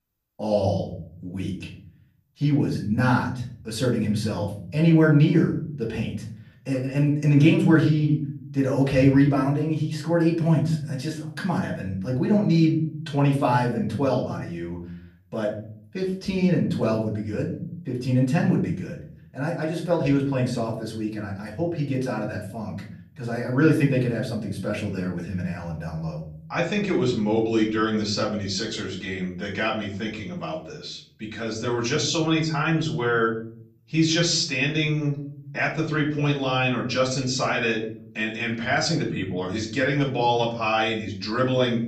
all week. He was not asserting himself anywhere near the paint. And, and, and in the games where he did okay rebounding, he scored eight points. I just, come on, Evan. Like, we don't need 25 and 12 out of you, but 15 and 12 would be good. 15 and 10 would be good. And I, I just felt he was playing soft this week. And I, I hope he gets out of that funk. Because I, I really think they could have something special there with him and Allen down low. I think it was Mobley during the 76ers game that got me thinking about this because there were just so many times where he's just standing at the three point line or just inside it and, and passing to people, or he's getting the ball up high and he's dribbling